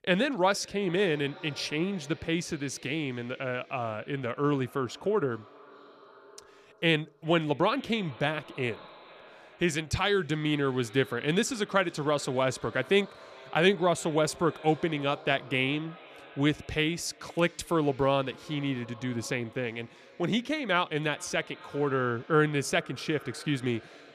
And then Russ came in and, and changed the pace of this game in the, uh, uh, in the early first quarter. And when LeBron came back in, his entire demeanor was different. And this is a credit to Russell Westbrook. I think I think Russell Westbrook opening up that game, with pace clicked for LeBron that he needed to do the same thing. And when he came out in that second quarter, or in the second shift, excuse me,